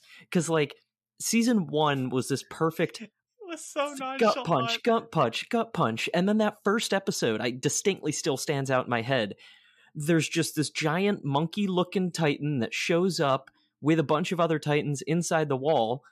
because like season one was this perfect it was so gut punch, gut punch, gut punch, and then that first episode I distinctly still stands out in my head. There's just this giant monkey looking Titan that shows up with a bunch of other Titans inside the wall,